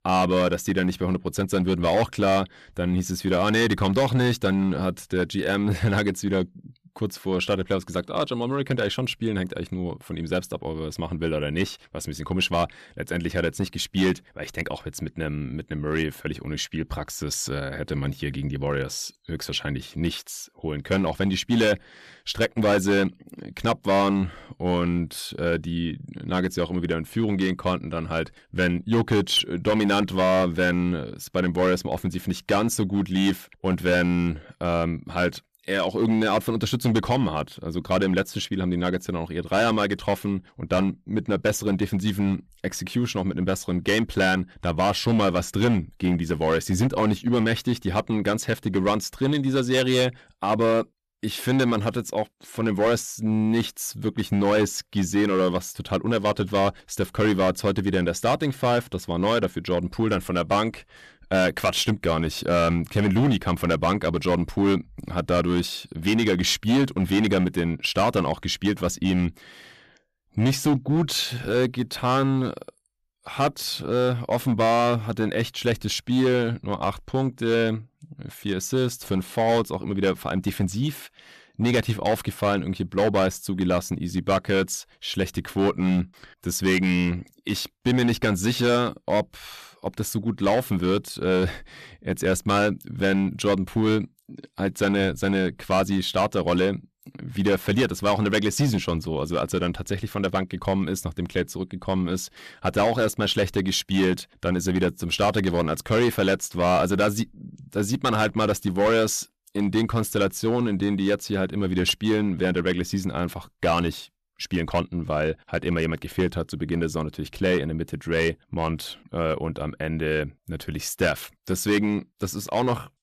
Aber dass die dann nicht bei 100% sein würden, war auch klar. Dann hieß es wieder, ah nee, die kommen doch nicht. Dann hat der GM Nuggets wieder. Kurz vor Start der Playoffs gesagt, ah, Jamal Murray könnte eigentlich schon spielen, hängt eigentlich nur von ihm selbst ab, ob er es machen will oder nicht, was ein bisschen komisch war. Letztendlich hat er jetzt nicht gespielt, weil ich denke, auch jetzt mit einem mit Murray völlig ohne Spielpraxis äh, hätte man hier gegen die Warriors höchstwahrscheinlich nichts holen können. Auch wenn die Spiele streckenweise knapp waren und äh, die Nuggets ja auch immer wieder in Führung gehen konnten, dann halt, wenn Jokic dominant war, wenn es bei den Warriors mal offensiv nicht ganz so gut lief und wenn ähm, halt er auch irgendeine Art von Unterstützung bekommen hat. Also gerade im letzten Spiel haben die Nuggets ja dann auch ihr Dreier mal getroffen und dann mit einer besseren defensiven Execution auch mit einem besseren Gameplan, da war schon mal was drin gegen diese Warriors. Die sind auch nicht übermächtig, die hatten ganz heftige Runs drin in dieser Serie, aber ich finde, man hat jetzt auch von den Warriors nichts wirklich Neues gesehen oder was total unerwartet war. Steph Curry war jetzt heute wieder in der Starting Five, das war neu. Dafür Jordan Poole dann von der Bank. Äh, Quatsch, stimmt gar nicht. Ähm, Kevin Looney kam von der Bank, aber Jordan Poole hat dadurch weniger gespielt und weniger mit den Startern auch gespielt, was ihm nicht so gut äh, getan hat. Äh, offenbar hat er ein echt schlechtes Spiel, nur acht Punkte, vier Assists, fünf Fouls, auch immer wieder vor allem defensiv negativ aufgefallen, irgendwelche Blowbys zugelassen, easy Buckets, schlechte Quoten. Deswegen, ich bin mir nicht ganz sicher, ob ob das so gut laufen wird, jetzt erstmal, wenn Jordan Poole halt seine, seine quasi Starterrolle wieder verliert. Das war auch in der Regular Season schon so. Also als er dann tatsächlich von der Bank gekommen ist, nachdem Clay zurückgekommen ist, hat er auch erstmal schlechter gespielt, dann ist er wieder zum Starter geworden, als Curry verletzt war. Also da, da sieht man halt mal, dass die Warriors in den Konstellationen, in denen die jetzt hier halt immer wieder spielen, während der Regular Season einfach gar nicht. Spielen konnten, weil halt immer jemand gefehlt hat. Zu Beginn der Saison natürlich Clay, in der Mitte Draymond äh, und am Ende natürlich Steph. Deswegen, das ist auch noch